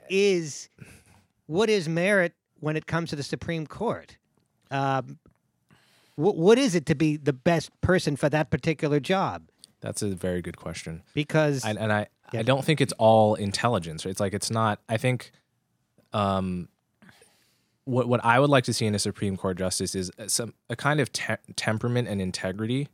is what is merit when it comes to the Supreme Court? Um, what is it to be the best person for that particular job? That's a very good question. Because. I, and I, yeah. I don't think it's all intelligence. Right? It's like it's not. I think. Um, what, what I would like to see in a Supreme Court justice is some a kind of te- temperament and integrity